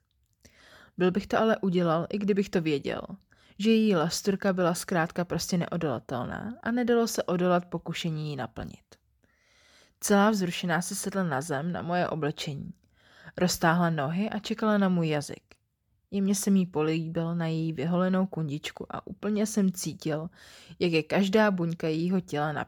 Byl bych to ale udělal, i kdybych to věděl. Že její lasturka byla zkrátka prostě neodolatelná a nedalo se odolat pokušení ji naplnit. Celá vzrušená se sedla na zem na moje oblečení. Roztáhla nohy a čekala na můj jazyk. Jemně se jí políbil na její vyholenou kundičku a úplně jsem cítil, jak je každá buňka jejího těla